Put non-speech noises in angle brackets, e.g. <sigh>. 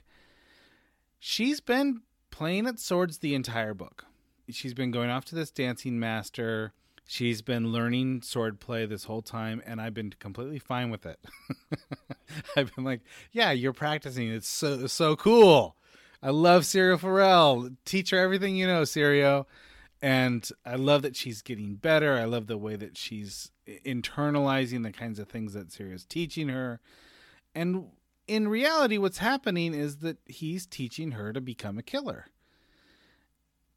She's been playing at swords the entire book. She's been going off to this dancing master. She's been learning sword play this whole time, and I've been completely fine with it. <laughs> I've been like, yeah, you're practicing. It's so so cool. I love Serial Pharrell. Teach her everything you know, Serio and i love that she's getting better i love the way that she's internalizing the kinds of things that siri is teaching her and in reality what's happening is that he's teaching her to become a killer